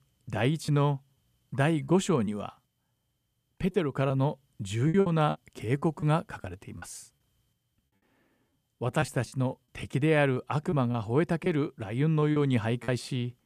第一の「第5章にはペテロからの重要な警告が書かれています私たちの敵である悪魔が吠えたける雷雲のように徘徊し